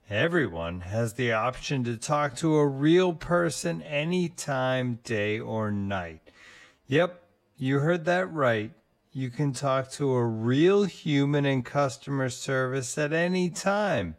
everyone has the option to talk to a real person anytime, day or night. Yep, you heard that right. You can talk to a real human in customer service at any time.